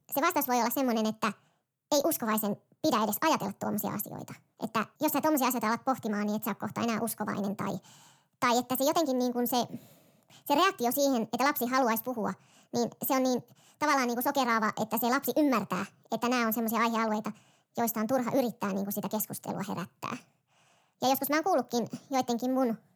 se vastaus voi olla semmoinen, että ei uskovaisen pidä edes ajatella tuommoisia asioita. Että jos sä tuommoisia asioita alat pohtimaan, niin et sä ole kohta enää uskovainen tai, tai että se jotenkin niin kuin se, se reaktio siihen, että lapsi haluaisi puhua, niin se on niin tavallaan niin kuin sokeraava, että se lapsi ymmärtää, että nämä on semmoisia aihealueita, joista on turha yrittää niin kuin sitä keskustelua herättää. Ja joskus mä oon kuullutkin joidenkin mun